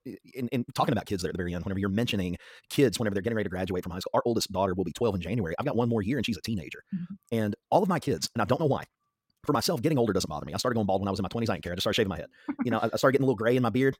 in in talking about kids there at the very end, whenever you're mentioning kids whenever they're getting ready to graduate from high school, our oldest daughter will be twelve in January. I've got one more year, and she's a teenager. Mm-hmm. And all of my kids, and I don't know why, for myself, getting older doesn't bother me. I started going bald when I was in my 20s. I didn't care. I just started shaving my head. You know, I, I started getting a little gray in my beard.